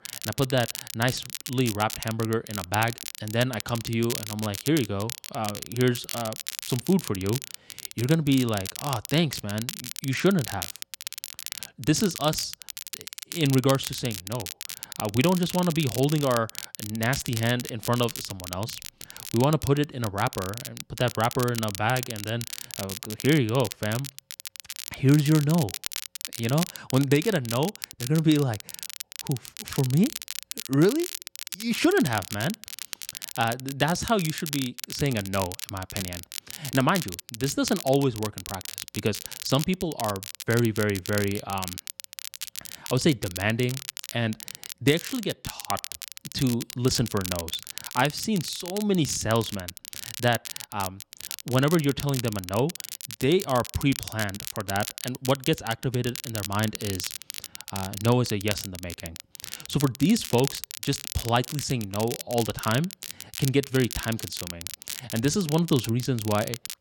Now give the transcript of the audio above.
and I put that nicely wrapped hamburger in a bag and then I come to you and I'm like, here you go. Uh, here's uh, some food for you. You're going to be like, oh, thanks, man. You shouldn't have. This is us in regards to saying no. Uh, we don't just want to be holding our nasty hand in front of someone else. We want to put it in a wrapper and put that wrapper in a bag, and then uh, here you go, fam. Here's your no. You know, when they get a no, they're gonna be like, "Who f- for me? Really? You shouldn't have, man." Uh, th- that's how you should be saying a no, in my opinion. Now, mind you, this doesn't always work in practice because some people are very, very, very. Um, I would say demanding and. They actually get taught to listen for no's. I've seen so many salesmen that um, whenever you're telling them a no, they are pre planned for that. And what gets activated in their mind is uh, no is a yes in the making. So for these folks, just politely saying no all the time can get very time consuming. And this is one of those reasons why